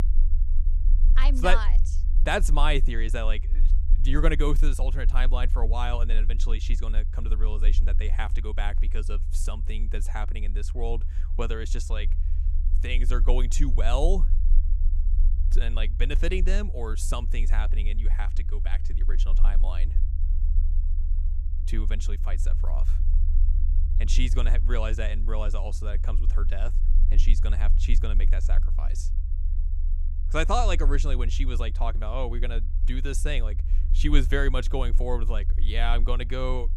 I'm so that, not. That's my theory is that like you're going to go through this alternate timeline for a while, and then eventually she's going to come to the realization that they have to go back because of something that's happening in this world. Whether it's just like things are going too well and like benefiting them, or something's happening and you have to go back to the original timeline to eventually fight Sephiroth. And she's gonna realize that, and realize also that it comes with her death. And she's gonna to have to, she's gonna make that sacrifice. Because I thought like originally when she was like talking about, oh, we're gonna do this thing. Like she was very much going forward with, like, yeah, I'm going to go.